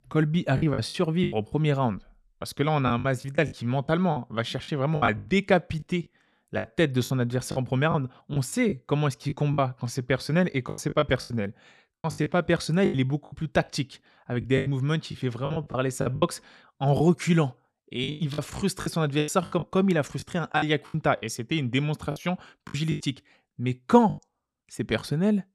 Colby arrive à survivre au premier round parce que là on a un Masvidal qui mentalement va chercher vraiment à décapiter la tête de son adversaire en premier round, on sait comment est-ce qu'il combat quand c'est personnel et quand c'est pas personnel. Quand c'est pas personnel, il est beaucoup plus tactique. Avec des head movements, il fait vraiment parler sa boxe en reculant. Et il va frustrer son adversaire comme, comme il a frustré un Alia Quinta. Et c'était une démonstration pugilistique. Mais quand c'est personnel,